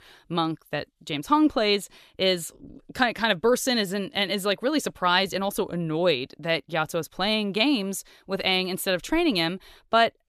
monk that james hong plays is kind of kind of bursts in, in and is like really surprised and also annoyed that yatso is playing games with ang instead of training him but